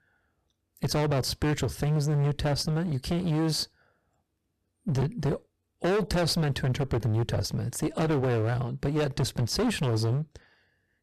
It's all about spiritual things in the New Testament. You can't use the the Old Testament to interpret the New Testament. It's the other way around. but yet dispensationalism,